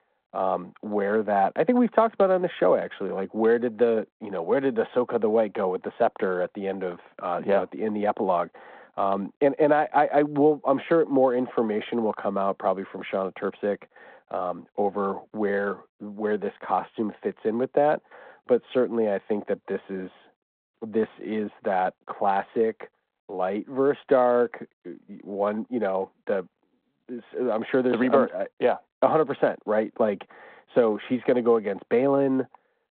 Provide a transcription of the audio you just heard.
um, where that i think we've talked about it on the show actually like where did the you know where did the the white go with the scepter at the end of uh you yeah. know at the, in the epilogue um and and I, I i will i'm sure more information will come out probably from Shauna turfsick um over where where this costume fits in with that but certainly i think that this is this is that classic light versus dark one you know the this, i'm sure there's the are, I, yeah hundred percent, right? Like, so she's going to go against Balin,